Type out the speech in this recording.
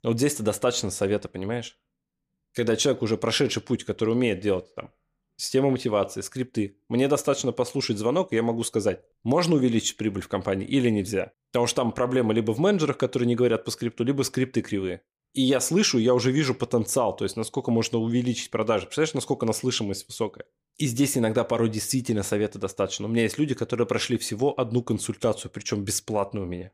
Вот здесь то достаточно совета, понимаешь? Когда человек уже прошедший путь, который умеет делать там систему мотивации, скрипты, мне достаточно послушать звонок, и я могу сказать, можно увеличить прибыль в компании или нельзя? Потому что там проблема либо в менеджерах, которые не говорят по скрипту, либо скрипты кривые. И я слышу, я уже вижу потенциал, то есть насколько можно увеличить продажи. Представляешь, насколько на слышимость высокая. И здесь иногда порой действительно совета достаточно. У меня есть люди, которые прошли всего одну консультацию, причем бесплатную у меня,